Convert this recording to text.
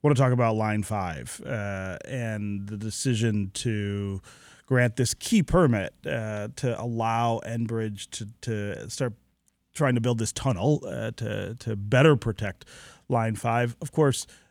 want to talk about line five uh, and the decision to. Grant this key permit uh, to allow Enbridge to to start trying to build this tunnel uh, to to better protect Line Five. Of course,